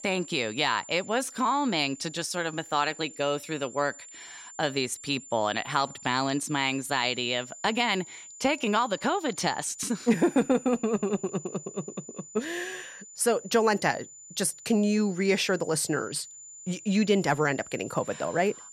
Thank you. Yeah. It was calming to just sort of methodically go through the work of these people and it helped balance my anxiety of, again, taking all the COVID tests. so, Jolenta, just can you reassure the listeners? Y- you didn't ever end up getting COVID, though, right?